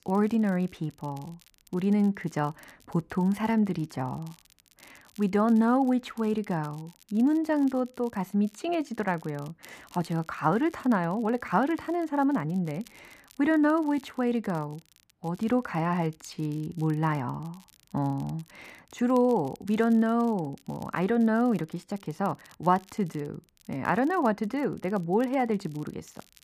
ordinary people 우리는 그저 보통 사람들이죠 We don't know which way to go. 이 문장도 또 가슴이 찡해지더라고요. 아, 제가 가을을 타나요? 원래 가을을 타는 사람은 아닌데. We don't know which way to go. 어디로 가야 할지 몰라요. 어, 주로, we don't know, 뭐, I don't know, 이렇게 시작해서, what to do. I don't know what to do. 내가 뭘 해야 될지 모르겠어.